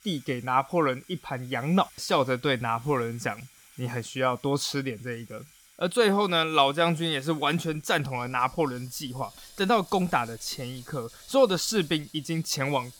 递给拿破仑一盘羊脑，笑着对拿破仑讲：“你很需要多吃点这一个。”而最后呢，老将军也是完全赞同了拿破仑计划。等到攻打的前一刻，所有的士兵已经前往